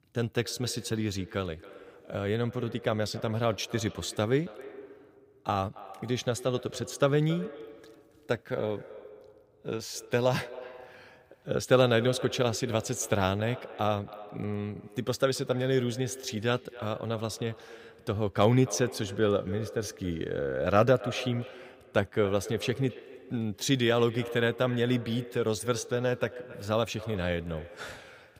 ten text jsme si celý říkali. Jenom podotýkám, já jsem tam hrál čtyři postavy, a když nastalo to představení, tak Stella. Stella najednou skočila asi 20 stránek a ty postavy se tam měly různě střídat. A ona vlastně toho Kaunice, což byl ministerský rada, tuším, tak vlastně všechny tři dialogy, které tam měly být rozvrstvené, tak vzala všechny najednou.